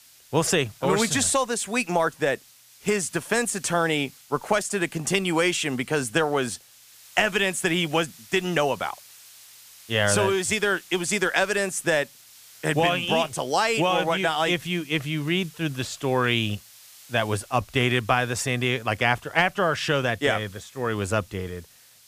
We'll see. I mean, we just it. saw this week, Mark, that his defense attorney requested a continuation because there was evidence that he was didn't know about. Yeah. So that- it was either it was either evidence that had well, been brought he, to light, well, or if, whatnot, you, like, if you if you read through the story that was updated by the San Diego, like after after our show that day, yeah. the story was updated,